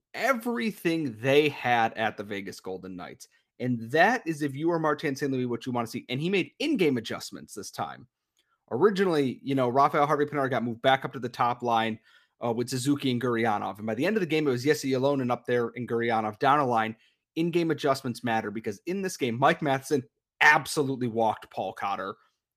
everything they had at the Vegas Golden Knights. And that is if you are Martin St. Louis, what you want to see. And he made in-game adjustments this time. Originally, you know, Rafael Harvey Pinar got moved back up to the top line uh, with Suzuki and Gurianov. And by the end of the game, it was Yessi Alone and up there and Gurianov down a line. In-game adjustments matter because in this game, Mike Matheson absolutely walked paul cotter